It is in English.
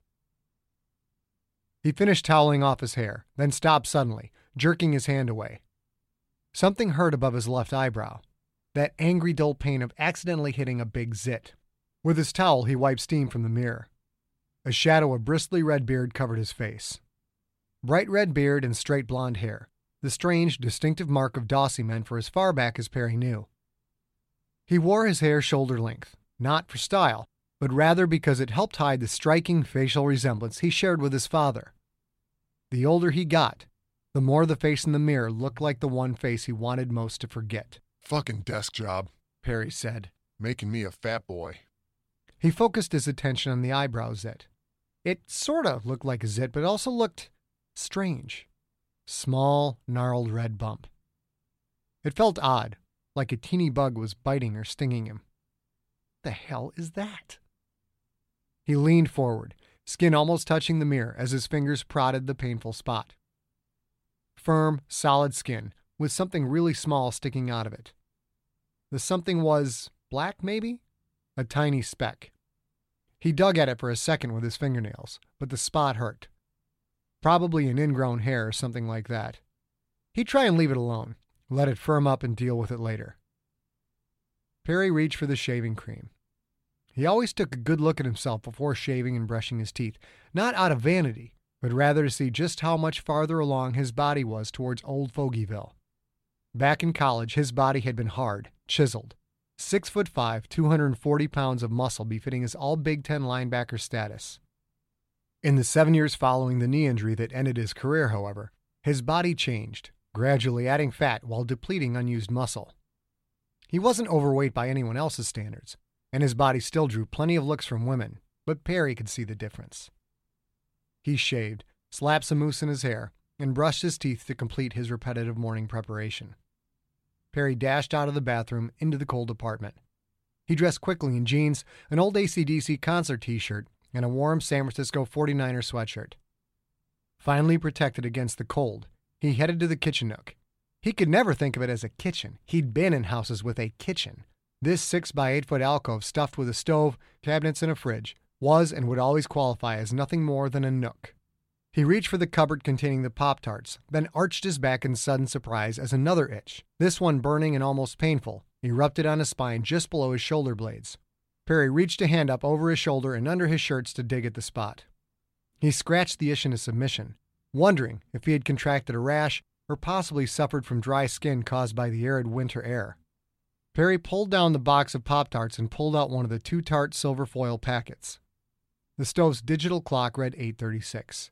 He finished toweling off his hair, then stopped suddenly, jerking his hand away. Something hurt above his left eyebrow, that angry, dull pain of accidentally hitting a big zit. With his towel, he wiped steam from the mirror. A shadow of bristly red beard covered his face, bright red beard and straight blond hair—the strange, distinctive mark of Dossie men—for as far back as Perry knew. He wore his hair shoulder length, not for style, but rather because it helped hide the striking facial resemblance he shared with his father. The older he got, the more the face in the mirror looked like the one face he wanted most to forget. Fucking desk job, Perry said, making me a fat boy he focused his attention on the eyebrow zit it sort of looked like a zit but it also looked strange small gnarled red bump it felt odd like a teeny bug was biting or stinging him the hell is that he leaned forward skin almost touching the mirror as his fingers prodded the painful spot firm solid skin with something really small sticking out of it the something was black maybe a tiny speck he dug at it for a second with his fingernails, but the spot hurt—probably an ingrown hair or something like that. He'd try and leave it alone, let it firm up, and deal with it later. Perry reached for the shaving cream. He always took a good look at himself before shaving and brushing his teeth, not out of vanity, but rather to see just how much farther along his body was towards Old Foggyville. Back in college, his body had been hard, chiseled. Six foot five, two hundred and forty pounds of muscle befitting his all Big Ten linebacker status. In the seven years following the knee injury that ended his career, however, his body changed, gradually adding fat while depleting unused muscle. He wasn't overweight by anyone else's standards, and his body still drew plenty of looks from women, but Perry could see the difference. He shaved, slapped some mousse in his hair, and brushed his teeth to complete his repetitive morning preparation. Perry dashed out of the bathroom into the cold apartment. He dressed quickly in jeans, an old ACDC concert t shirt, and a warm San Francisco 49er sweatshirt. Finally protected against the cold, he headed to the kitchen nook. He could never think of it as a kitchen. He'd been in houses with a kitchen. This six by eight foot alcove, stuffed with a stove, cabinets, and a fridge, was and would always qualify as nothing more than a nook. He reached for the cupboard containing the Pop Tarts, then arched his back in sudden surprise as another itch, this one burning and almost painful, erupted on his spine just below his shoulder blades. Perry reached a hand up over his shoulder and under his shirts to dig at the spot. He scratched the itch into submission, wondering if he had contracted a rash or possibly suffered from dry skin caused by the arid winter air. Perry pulled down the box of Pop Tarts and pulled out one of the two tart silver foil packets. The stove's digital clock read eight thirty six.